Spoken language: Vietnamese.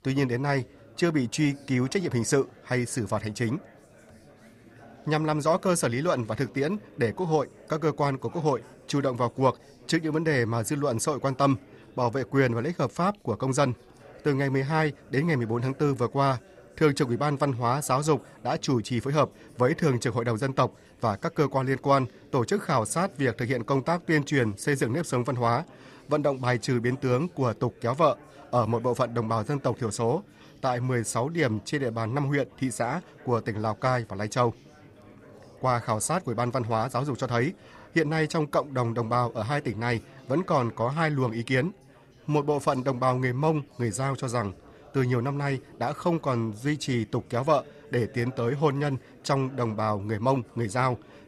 tuy nhiên đến nay chưa bị truy cứu trách nhiệm hình sự hay xử phạt hành chính. Nhằm làm rõ cơ sở lý luận và thực tiễn để Quốc hội, các cơ quan của Quốc hội chủ động vào cuộc trước những vấn đề mà dư luận sội quan tâm, bảo vệ quyền và lợi ích hợp pháp của công dân, từ ngày 12 đến ngày 14 tháng 4 vừa qua, Thường trực Ủy ban Văn hóa Giáo dục đã chủ trì phối hợp với Thường trực Hội đồng Dân tộc và các cơ quan liên quan tổ chức khảo sát việc thực hiện công tác tuyên truyền xây dựng nếp sống văn hóa, vận động bài trừ biến tướng của tục kéo vợ, ở một bộ phận đồng bào dân tộc thiểu số tại 16 điểm trên địa bàn 5 huyện, thị xã của tỉnh Lào Cai và Lai Châu. Qua khảo sát của Ủy ban Văn hóa Giáo dục cho thấy, hiện nay trong cộng đồng đồng bào ở hai tỉnh này vẫn còn có hai luồng ý kiến. Một bộ phận đồng bào người Mông, người Giao cho rằng, từ nhiều năm nay đã không còn duy trì tục kéo vợ để tiến tới hôn nhân trong đồng bào người Mông, người Giao,